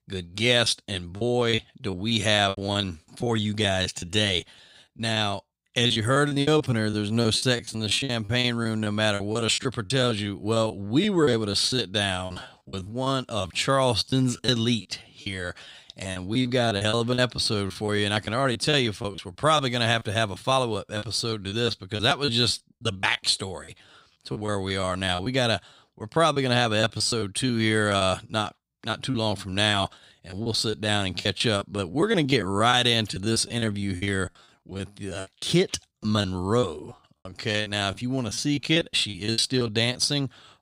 good guests. And boy, do we have one for you guys today. Now, as you heard in the opener, there's no sex in the champagne room, no matter what a stripper tells you. Well, we were able to sit down with one of charleston's elite here and we've got a hell of an episode for you and i can already tell you folks we're probably going to have to have a follow-up episode to this because that was just the backstory to where we are now we gotta we're probably going to have an episode two here uh not not too long from now and we'll sit down and catch up but we're going to get right into this interview here with uh, kit monroe Okay, now if you want to see Kit, she is still dancing